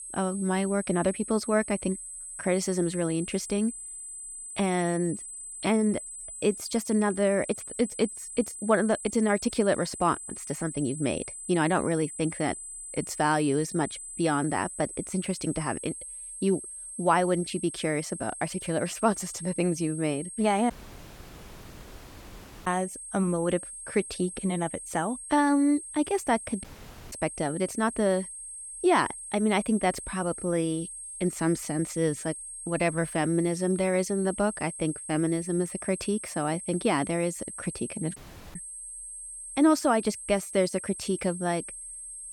of my work and other people's work i think criticism is really interesting and and it's just another it's it's it's it's one of the. it's an articulate response to something you've made you know i don't really think that it's value is much beyond that but it's interesting to have it you why wouldn't you be curious about articulate responses to the things you've made yeah yeah as a mode of critique in and of itself um i guess that could be aspect of it it's not the yeah i mean i think that's probably in some senses like whatever feminism there is in the book i think feminism is a critique so i think yeah there is a critique in it sure and also i just guess there's a critique of like